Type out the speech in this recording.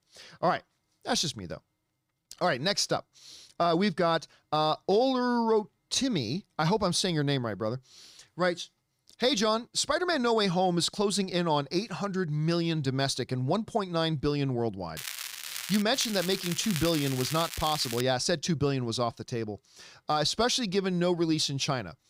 All right, that's just me, though. All right, next up, uh, we've got uh, Oluro Timmy. I hope I'm saying your name right, brother. right Hey, John, Spider Man No Way Home is closing in on 800 million domestic and 1.9 billion worldwide. You mentioned that making 2 billion was not possible. Yeah, I said 2 billion was off the table, uh, especially given no release in China